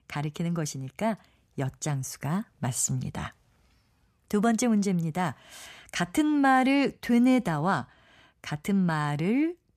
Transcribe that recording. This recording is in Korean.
가리키는 것이니까 엿장수가 맞습니다. 두 번째 문제입니다. 같은 말을 되내다와 같은 말을